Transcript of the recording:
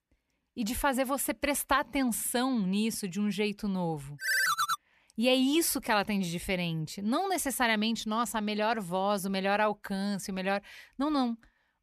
e de fazer você prestar atenção nisso de um jeito novo. E é isso que ela tem de diferente, não necessariamente nossa a melhor voz, o melhor alcance, o melhor, não, não.